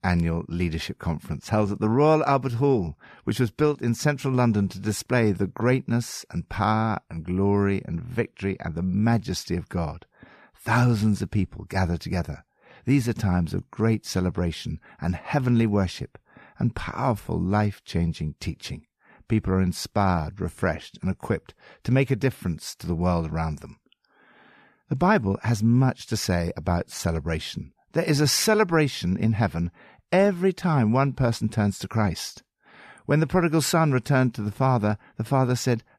annual leadership conference held at the Royal Albert Hall, which was built in central London to display the greatness and power and glory and victory and the majesty of God. Thousands of people gather together. These are times of great celebration and heavenly worship and powerful life-changing teaching. People are inspired, refreshed, and equipped to make a difference to the world around them. The Bible has much to say about celebration. There is a celebration in heaven every time one person turns to Christ. When the prodigal son returned to the father, the father said,